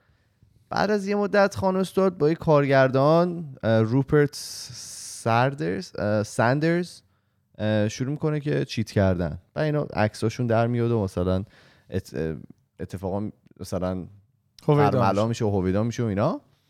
بعد از یه مدت خان استاد با یه کارگردان روپرت سردرز ساندرز شروع میکنه که چیت کردن و اینا عکساشون در میاد و مثلا ات اتفاقا مثلا هویدا میشه هویدا میشه و اینا